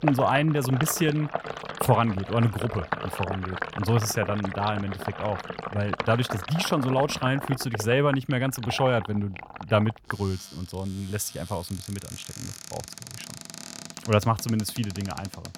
so einen, der so ein bisschen vorangeht oder eine Gruppe, die vorangeht. Und so ist es ja dann da im Endeffekt auch. Weil dadurch, dass die schon so laut schreien, fühlst du dich selber nicht mehr ganz so bescheuert, wenn du damit mitgrölzt und so und lässt sich einfach auch so ein bisschen mit anstecken. Das braucht es, glaube ich, schon. Oder das macht zumindest viele Dinge einfacher.